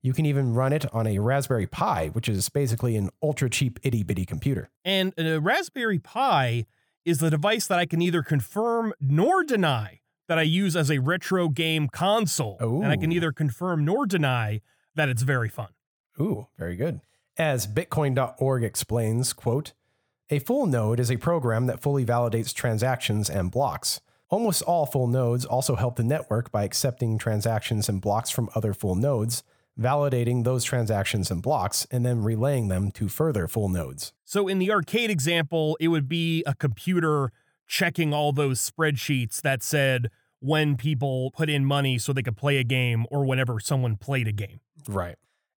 You can even run it on a Raspberry Pi, which is basically an ultra cheap, itty bitty computer. And a Raspberry Pi is the device that I can either confirm nor deny that i use as a retro game console ooh. and i can neither confirm nor deny that it's very fun ooh very good as bitcoin.org explains quote a full node is a program that fully validates transactions and blocks almost all full nodes also help the network by accepting transactions and blocks from other full nodes validating those transactions and blocks and then relaying them to further full nodes so in the arcade example it would be a computer checking all those spreadsheets that said when people put in money so they could play a game or whenever someone played a game right